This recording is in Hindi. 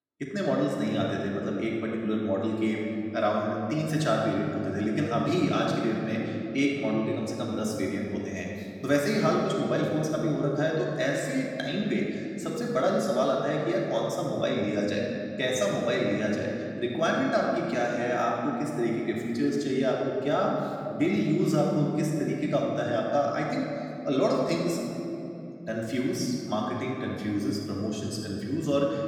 इतने मॉडल्स नहीं आते थे मतलब एक पर्टिकुलर मॉडल के अराउंड तीन से चार वेरिएंट होते थे लेकिन अभी आज की डेट में एक मॉडल के कम से कम दस वेरिएंट होते हैं तो वैसे ही हाल कुछ मोबाइल फोन्स का भी हो रखा है तो ऐसे टाइम पे सबसे बड़ा जो सवाल आता है कि यार कौन सा मोबाइल लिया जाए कैसा मोबाइल लिया जाए रिक्वायरमेंट आपकी क्या है आपको किस तरीके के फीचर्स चाहिए आपको क्या डेली यूज आपको किस तरीके का होता है आपका I think lot of things confuse marketing confuse promotion confuse और